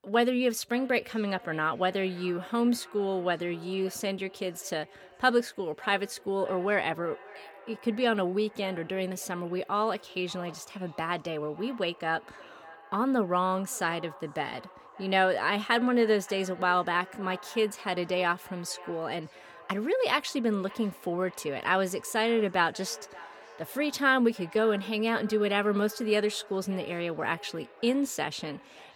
whether you have spring break coming up or not, whether you homeschool, whether you send your kids to public school or private school or wherever, it could be on a weekend or during the summer, we all occasionally just have a bad day where we wake up. On the wrong side of the bed. You know, I had one of those days a while back. My kids had a day off from school, and I'd really actually been looking forward to it. I was excited about just the free time. We could go and hang out and do whatever. Most of the other schools in the area were actually in session.